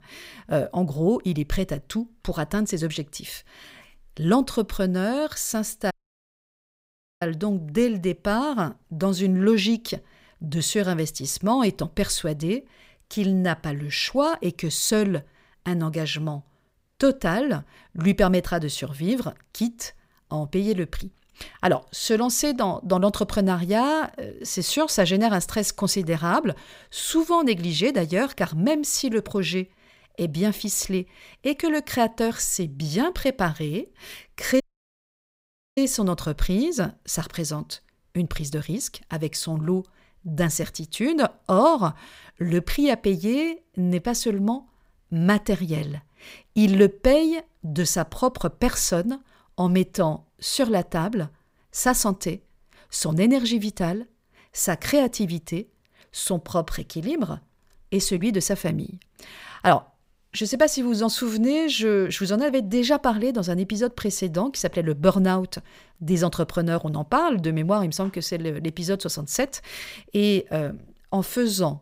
en gros, il est prêt à tout pour atteindre ses objectifs. L'entrepreneur s'installe donc dès le départ dans une logique de surinvestissement, étant persuadé qu'il n'a pas le choix et que seul un engagement total lui permettra de survivre, quitte à en payer le prix. Alors se lancer dans, dans l'entrepreneuriat, c'est sûr, ça génère un stress considérable, souvent négligé d'ailleurs, car même si le projet est bien ficelé et que le créateur s'est bien préparé, créer son entreprise, ça représente une prise de risque avec son lot d'incertitudes. Or, le prix à payer n'est pas seulement matériel, il le paye de sa propre personne en mettant sur la table sa santé, son énergie vitale, sa créativité, son propre équilibre et celui de sa famille. Alors, je ne sais pas si vous vous en souvenez, je, je vous en avais déjà parlé dans un épisode précédent qui s'appelait le burn-out des entrepreneurs, on en parle de mémoire, il me semble que c'est l'épisode 67, et euh, en faisant,